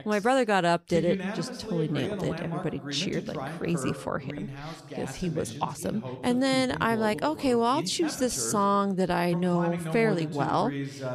when my brother got up did it just totally nailed it everybody cheered like crazy for him because he was awesome and then i'm like okay well i'll choose this song that i know fairly well